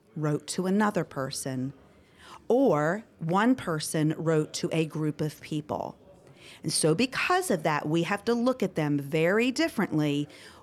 wrote to another person or one person wrote to a group of people and so because of that we have to look at them very differently